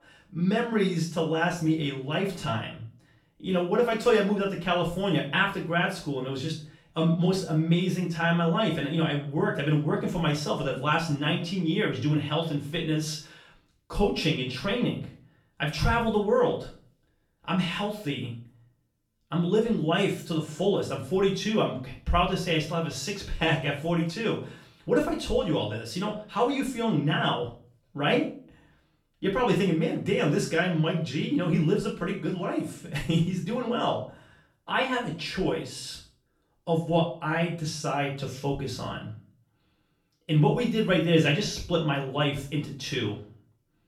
memories to last me a lifetime you know what if i told you i moved out to california after grad school and it was just a most amazing time in my life and you know i worked i've been working for myself for the last 19 years doing health and fitness coaching and training i've traveled the world i'm healthy I'm living life to the fullest. I'm 42. I'm proud to say I still have a six pack at 42. What if I told you all this? You know, how are you feeling now? Right? You're probably thinking, man, damn, this guy, Mike G, you know, he lives a pretty good life. He's doing well. I have a choice of what I decide to focus on. And what we did right there is I just split my life into two.